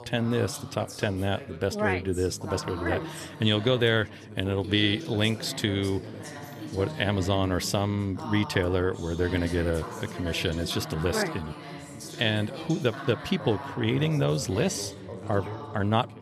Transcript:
ten this, the top ten that, the best right. way to do this, the best way to do right. that, and you'll go there, and it'll be links to what Amazon or some retailer, where they're going to get a, a commission. It's just a list, right. you know. And who the, the people creating those lists are yeah. are not